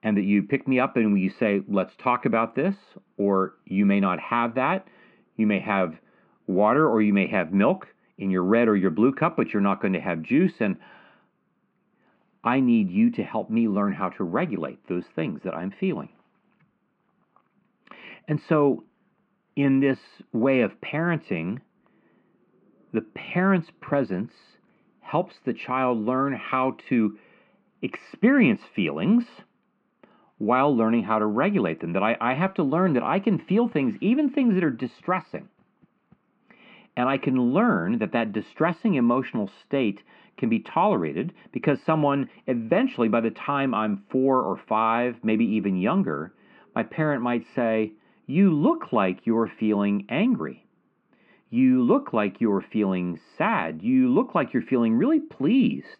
and that you pick me up and you say, let's talk about this, or you may not have that. You may have water or you may have milk in your red or your blue cup, but you're not going to have juice. And I need you to help me learn how to regulate those things that I'm feeling. And so, in this way of parenting, the parent's presence helps the child learn how to experience feelings while learning how to regulate them. That I, I have to learn that I can feel things, even things that are distressing. And I can learn that that distressing emotional state can be tolerated because someone eventually, by the time I'm four or five, maybe even younger, my parent might say, You look like you're feeling angry. You look like you're feeling sad. You look like you're feeling really